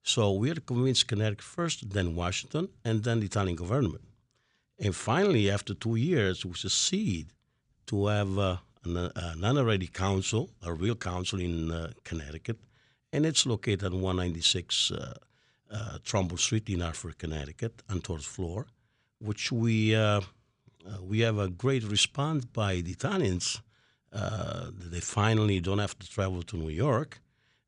So we had to convince Connecticut first, then Washington, and then the Italian government. And finally, after two years, we succeed to have uh, an honorary council, a real council in uh, Connecticut. And it's located on 196 uh, uh, Trumbull Street in Hartford, Connecticut, on the floor, which we uh, uh, we have a great response by the Italians uh they finally don't have to travel to new york